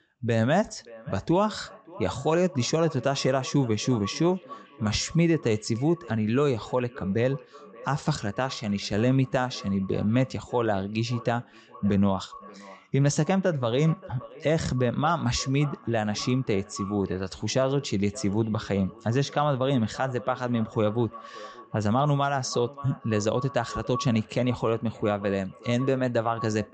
באמת? בטוח? יכול להיות לשאול את אותה שאלה שוב ושוב ושוב? משמיד את היציבות, אני לא יכול לקבל אף החלטה שאני שלם איתה, שאני באמת יכול להרגיש איתה בנוח. אם נסכם את הדברים, איך, במה משמיד לאנשים את היציבות, את התחושה הזאת של יציבות בחיים? אז יש כמה דברים, אחד זה פחד ממחויבות. אז אמרנו מה לעשות לזהות את ההחלטות שאני כן יכול להיות מחויב אליהן אין באמת דבר כזה